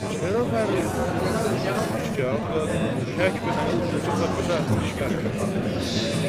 چرا پر ریزون گنجیش جواب داد کک به تنور موچه خاک پسر گنجیش پر ریزون